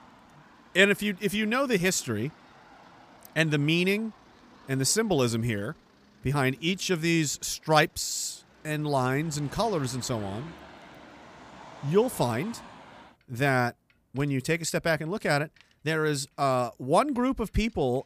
and if you if you know the history and the meaning and the symbolism here behind each of these stripes and lines and colors and so on you'll find that when you take a step back and look at it there is uh, one group of people